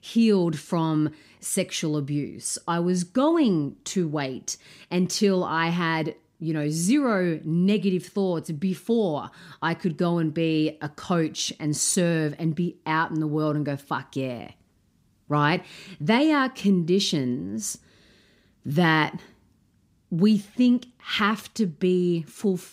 healed from sexual abuse. I was going to wait until I had, you know, zero negative thoughts before I could go and be a coach and serve and be out in the world and go fuck yeah. Right? They are conditions that we think have to be